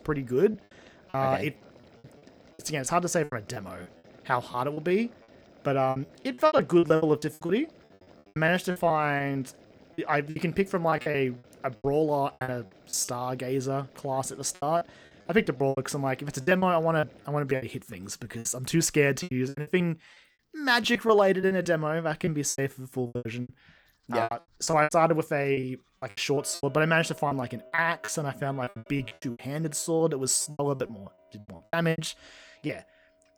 pretty good. Uh, okay. It it's again, yeah, it's hard to say from a demo how hard it will be, but um, it felt a good level of difficulty. I managed to find. I, you can pick from like a, a brawler and a stargazer class at the start. I picked a brawler because I'm like, if it's a demo, I wanna I wanna be able to hit things because I'm too scared to use anything magic related in a demo. That can be safe for the full version. Yeah. Uh, so I started with a like a short sword, but I managed to find like an axe and I found like a big two handed sword that was slower but more did more damage.